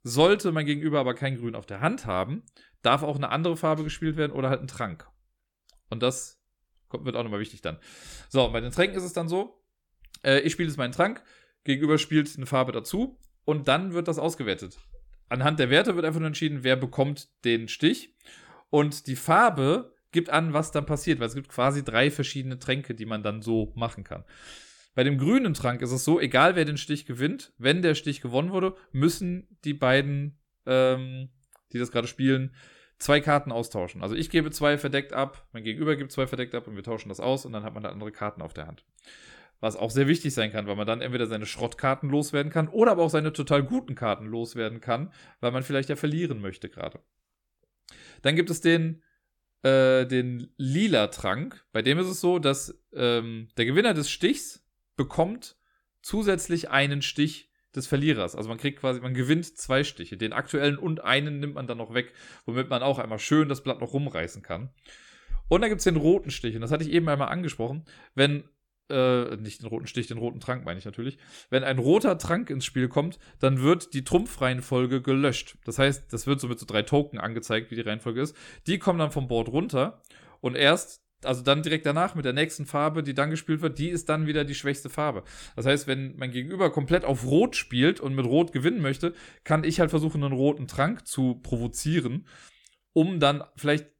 Sollte mein Gegenüber aber kein grün auf der Hand haben, darf auch eine andere Farbe gespielt werden oder halt ein Trank. Und das wird auch nochmal wichtig dann. So, bei den Tränken ist es dann so: äh, Ich spiele jetzt meinen Trank, Gegenüber spielt eine Farbe dazu und dann wird das ausgewertet. Anhand der Werte wird einfach nur entschieden, wer bekommt den Stich und die Farbe gibt an, was dann passiert. Weil es gibt quasi drei verschiedene Tränke, die man dann so machen kann. Bei dem grünen Trank ist es so: Egal, wer den Stich gewinnt, wenn der Stich gewonnen wurde, müssen die beiden, ähm, die das gerade spielen, zwei Karten austauschen. Also ich gebe zwei verdeckt ab, mein Gegenüber gibt zwei verdeckt ab und wir tauschen das aus und dann hat man da andere Karten auf der Hand. Was auch sehr wichtig sein kann, weil man dann entweder seine Schrottkarten loswerden kann oder aber auch seine total guten Karten loswerden kann, weil man vielleicht ja verlieren möchte gerade. Dann gibt es den äh, den Lila-Trank. Bei dem ist es so, dass ähm, der Gewinner des Stichs bekommt zusätzlich einen Stich des Verlierers. Also man kriegt quasi, man gewinnt zwei Stiche. Den aktuellen und einen nimmt man dann noch weg, womit man auch einmal schön das Blatt noch rumreißen kann. Und dann gibt es den roten Stich. Und das hatte ich eben einmal angesprochen. Wenn äh, nicht den roten Stich, den roten Trank meine ich natürlich. Wenn ein roter Trank ins Spiel kommt, dann wird die Trumpfreihenfolge gelöscht. Das heißt, das wird somit mit so drei Token angezeigt, wie die Reihenfolge ist. Die kommen dann vom Board runter und erst, also dann direkt danach mit der nächsten Farbe, die dann gespielt wird, die ist dann wieder die schwächste Farbe. Das heißt, wenn mein Gegenüber komplett auf Rot spielt und mit Rot gewinnen möchte, kann ich halt versuchen, einen roten Trank zu provozieren. Um dann vielleicht